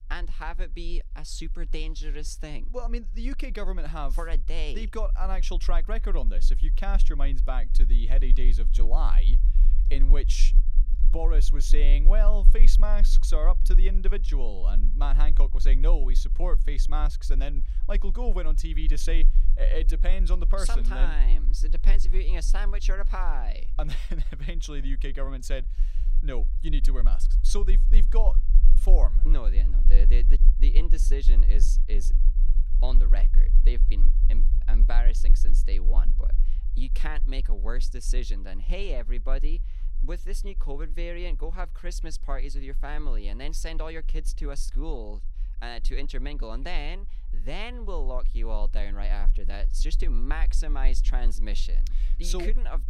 and have it be a super dangerous thing? Well, I mean, the UK government have for a day. They've got an actual track record on this. If you cast your minds back to the heady days of July, in which. Boris was saying, "Well, face masks are up to the individual," and Matt Hancock was saying, "No, we support face masks." And then Michael Gove went on TV to say, "It depends on the person." Sometimes then. it depends if you're eating a sandwich or a pie. And then eventually, the UK government said, "No, you need to wear masks." So they've they've got form. No, yeah, no, the the, the, the indecision is is on the record they've been embarrassing since day one but you can't make a worse decision than hey everybody with this new covid variant go have christmas parties with your family and then send all your kids to a school uh, to intermingle and then then we'll lock you all down right after that it's just to maximize transmission you so couldn't